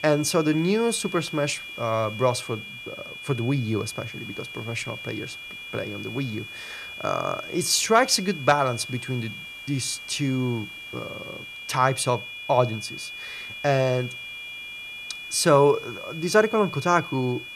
and so the new Super Smash uh, Bros. For, uh, for the Wii U, especially because professional players p- play on the Wii U, uh, it strikes a good balance between the, these two uh, types of audiences, and so this article on Kotaku.